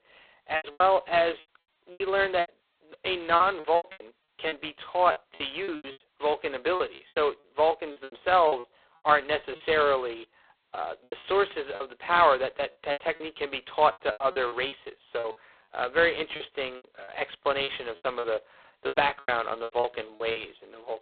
as well as we learned that a non Vulcan can be taught to use Vulcan ability. So Vulcans themselves aren't necessarily. Uh, the sources of the power that, that that technique can be taught to other races so a uh, very interesting uh, explanation of some of the the background on the vulcan ways and the